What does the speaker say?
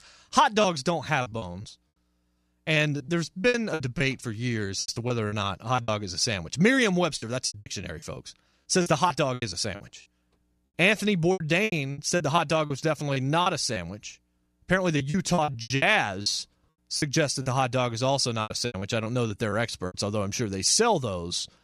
hot dogs don't have bones and there's been a debate for years as to whether or not a hot dog is a sandwich merriam-webster that's a dictionary folks says the hot dog is a sandwich anthony bourdain said the hot dog was definitely not a sandwich apparently the utah jazz suggest that the hot dog is also not a sandwich i don't know that they're experts although i'm sure they sell those